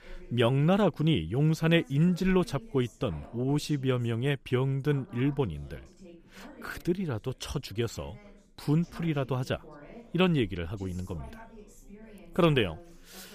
명나라군이 용산의 인질로 잡고 있던 50여 명의 병든 일본인들, 그들이라도 쳐 죽여서 분풀이라도 하자, 이런 얘기를 하고 있는 겁니다. 그런데요.